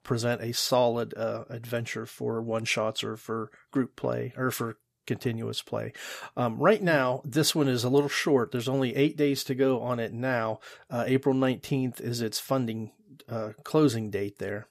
present a solid uh, adventure for one shots or for group play or for continuous play. Um, right now, this one is a little short. There's only eight days to go on it now. Uh, April 19th is its funding uh, closing date there.